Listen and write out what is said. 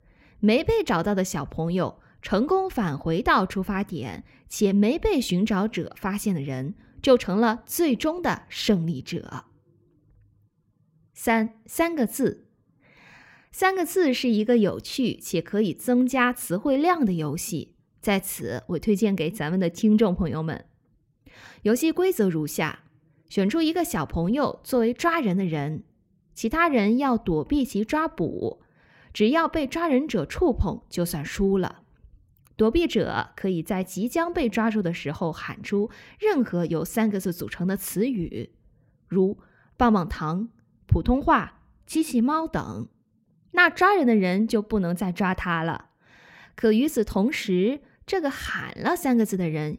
没被找到的小朋友成功返回到出发点且没被寻找者发现的人就成了最终的胜利者。三三个字，三个字是一个有趣且可以增加词汇量的游戏，在此我推荐给咱们的听众朋友们。游戏规则如下。选出一个小朋友作为抓人的人，其他人要躲避其抓捕。只要被抓人者触碰，就算输了。躲避者可以在即将被抓住的时候喊出任何由三个字组成的词语，如棒棒糖、普通话、机器猫等。那抓人的人就不能再抓他了。可与此同时，这个喊了三个字的人